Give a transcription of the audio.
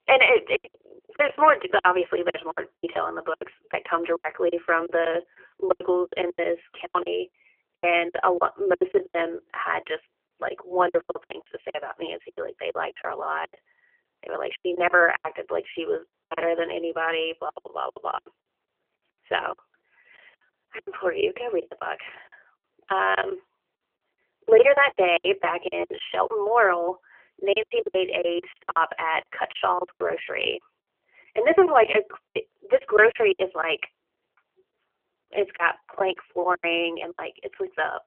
and it, it, there's more obviously there's more detail in the books that come directly from the locals in this county, and a lo- most of them had just like wonderful things to say about Nancy. like they liked her a lot. They were like she never acted like she was better than anybody blah blah blah blah blah so i implore you go read the book um later that day back in shelton laurel nancy made a stop at cutshaw's grocery and this is like a this grocery is like it's got plank flooring and like it's like the